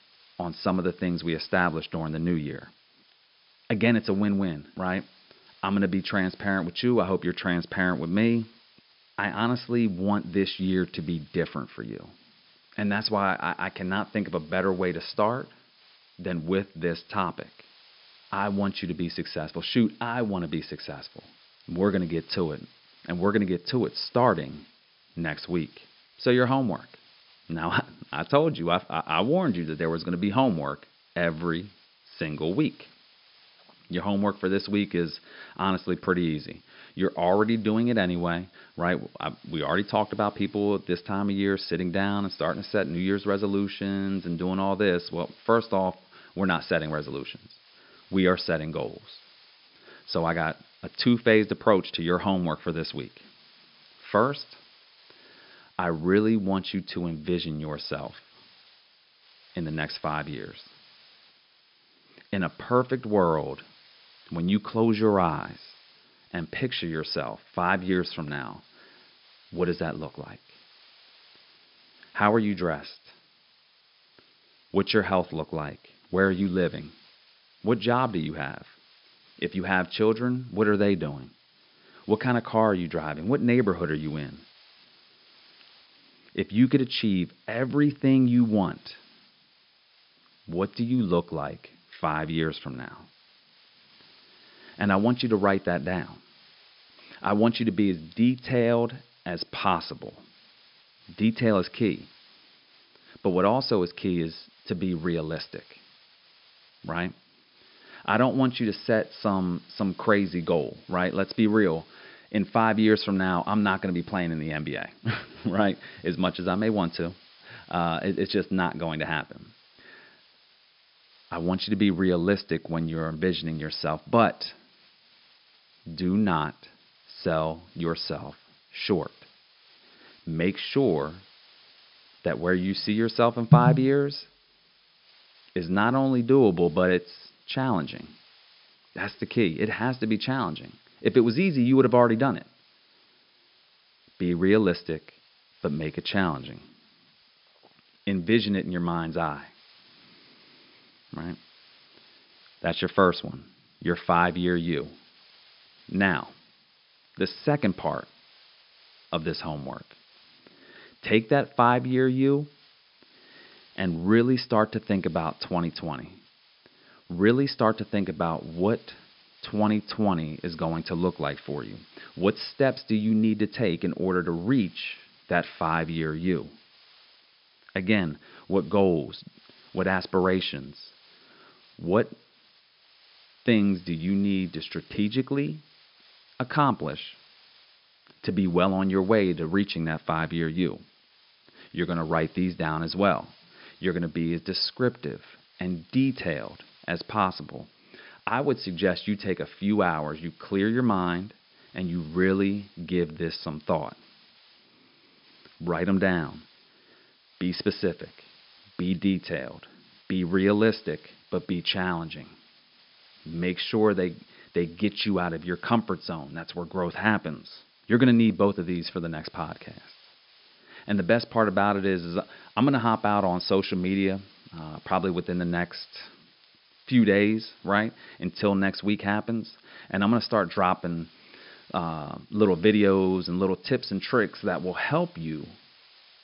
On some of the things we established during the new year. Again, it's a win win, right? I'm gonna be transparent with you. I hope you're transparent with me. I honestly want this year to be different for you. And that's why I, I cannot think of a better way to start than with this topic. I want you to be successful. Shoot, I wanna be successful. We're gonna get to it. And we're gonna get to it starting next week. So, your homework. Now, I told you, I warned you that there was going to be homework every single week. Your homework for this week is honestly pretty easy. You're already doing it anyway, right? We already talked about people at this time of year sitting down and starting to set New Year's resolutions and doing all this. Well, first off, we're not setting resolutions, we are setting goals. So I got a two phased approach to your homework for this week. First, I really want you to envision yourself in the next five years. In a perfect world, when you close your eyes and picture yourself five years from now, what does that look like? How are you dressed? What's your health look like? Where are you living? What job do you have? If you have children, what are they doing? What kind of car are you driving? What neighborhood are you in? If you could achieve everything you want, what do you look like five years from now? And I want you to write that down. I want you to be as detailed as possible. Detail is key. But what also is key is to be realistic, right? I don't want you to set some, some crazy goal, right? Let's be real. In five years from now, I'm not gonna be playing in the NBA, right? As much as I may want to. Uh, it, it's just not going to happen. I want you to be realistic when you're envisioning yourself, but do not sell yourself short. Make sure that where you see yourself in five years is not only doable, but it's challenging. That's the key, it has to be challenging. If it was easy, you would have already done it. Be realistic, but make it challenging. Envision it in your mind's eye. Right? That's your first one, your five year you. Now, the second part of this homework take that five year you and really start to think about 2020. Really start to think about what. 2020 is going to look like for you? What steps do you need to take in order to reach that five year you? Again, what goals, what aspirations, what things do you need to strategically accomplish to be well on your way to reaching that five year you? You're going to write these down as well. You're going to be as descriptive and detailed as possible. I would suggest you take a few hours you clear your mind and you really give this some thought write them down be specific be detailed be realistic but be challenging make sure they they get you out of your comfort zone that's where growth happens you're going to need both of these for the next podcast and the best part about it is, is I'm going to hop out on social media uh, probably within the next few days right until next week happens and I'm going to start dropping uh, little videos and little tips and tricks that will help you